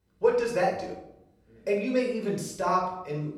what does that do? And you may even stop and